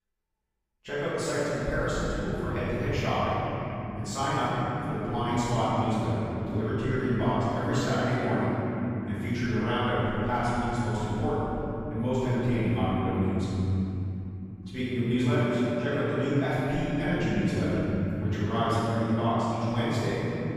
Check out the site's comparison tool for head to head shopping, and sign up for the Blind Spot newsletter delivered to your inbox every Saturday morning. And featuring a roundup of the past week's most important and most entertaining automotive news. Speaking of newsletters, check out the new FP Energy newsletter, which arrives in your inbox each Wednesday